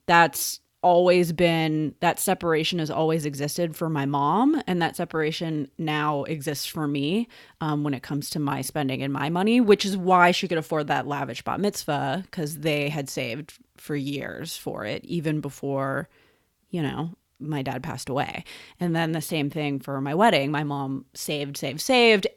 that's Always been that separation has always existed for my mom, and that separation now exists for me um, when it comes to my spending and my money, which is why she could afford that lavish bat mitzvah because they had saved for years for it, even before you know my dad passed away and then the same thing for my wedding my mom saved saved saved